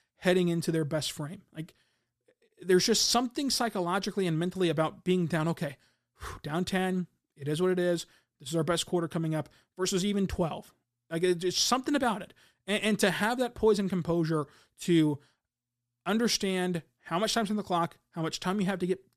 heading into their best frame. Like there's just something psychologically and mentally about being down. Okay. Down 10. It is what it is. This is our best quarter coming up versus even 12. Like, there's something about it. And, and to have that poison composure to understand how much time's on the clock, how much time you have to get